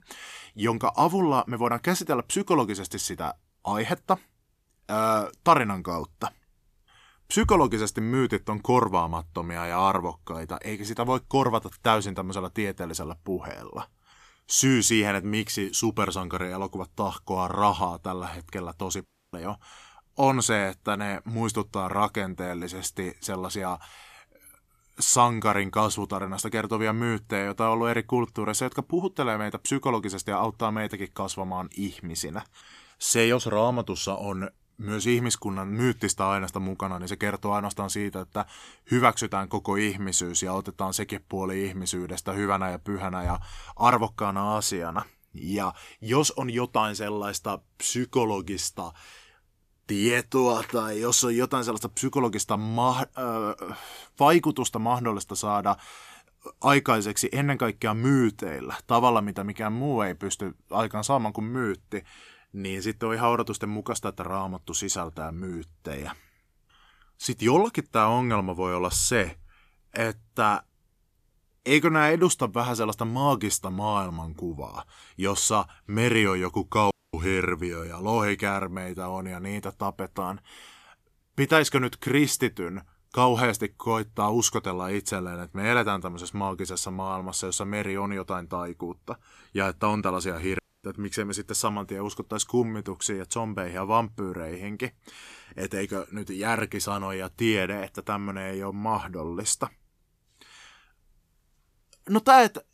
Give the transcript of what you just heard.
jonka avulla me voidaan käsitellä psykologisesti sitä aihetta ää, tarinan kautta. Psykologisesti myytit on korvaamattomia ja arvokkaita, eikä sitä voi korvata täysin tämmöisellä tieteellisellä puheella. Syy siihen, että miksi supersankarielokuvat tahkoaa rahaa tällä hetkellä tosi paljon, on se, että ne muistuttaa rakenteellisesti sellaisia sankarin kasvutarinasta kertovia myyttejä, joita on ollut eri kulttuureissa, jotka puhuttelee meitä psykologisesti ja auttaa meitäkin kasvamaan ihmisinä. Se, jos raamatussa on myös ihmiskunnan myyttistä aineesta mukana, niin se kertoo ainoastaan siitä, että hyväksytään koko ihmisyys ja otetaan sekin puoli ihmisyydestä hyvänä ja pyhänä ja arvokkaana asiana. Ja jos on jotain sellaista psykologista tietoa tai jos on jotain sellaista psykologista ma- äh, vaikutusta mahdollista saada aikaiseksi ennen kaikkea myyteillä, tavalla mitä mikään muu ei pysty aikaan saamaan kuin myytti niin sitten on ihan odotusten mukaista, että raamattu sisältää myyttejä. Sitten jollakin tämä ongelma voi olla se, että eikö nämä edusta vähän sellaista maagista maailmankuvaa, jossa meri on joku kauhuhirviö ja lohikärmeitä on ja niitä tapetaan. Pitäisikö nyt kristityn kauheasti koittaa uskotella itselleen, että me eletään tämmöisessä maagisessa maailmassa, jossa meri on jotain taikuutta. Ja että on tällaisia hirviöitä, että miksei me sitten saman tien uskottaisi kummituksiin ja zombeihin ja vampyyreihinkin. Että eikö nyt järki sano ja tiede, että tämmöinen ei ole mahdollista. No tämä, että